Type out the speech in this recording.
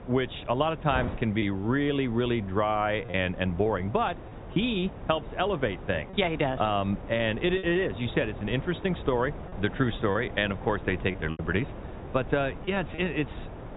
which a lot of times can be really really dry and and boring but he helps elevate things yeah he does um and it, it is you said it's an interesting story the true story and of course they take their liberties but uh yeah it's it, it's